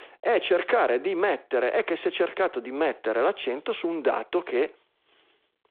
è, cercare di mettere, è che si è cercato di mettere l'accento su un dato che